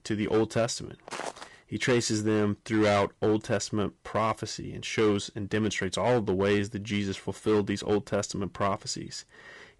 to the Old Testament. He traces them throughout Old Testament prophecy and shows and demonstrates all of the ways that Jesus fulfilled these Old Testament prophecies.